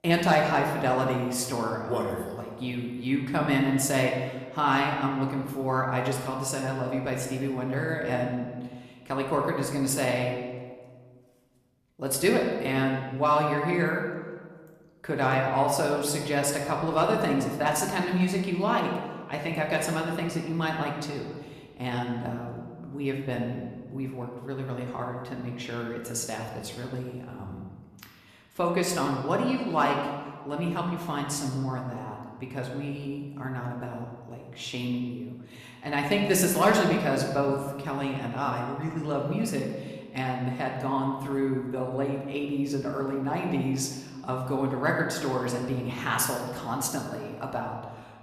anti high fidelity store. Wonderful. Owner. Like you you come in and say, Hi, I'm looking for I Just Called to Say I Love You by Stevie Wonder and Kelly Corcoran is gonna say, let's do it. And while you're here could I also suggest a couple of other things? If that's the kind of music you like, I think I've got some other things that you might like too. And uh, we have been, we've worked really, really hard to make sure it's a staff that's really um, focused on what do you like. Let me help you find some more of that because we are not about like shaming you, and I think this is largely because both Kelly and I really love music, and had gone through the late '80s and early '90s of going to record stores and being hassled constantly about.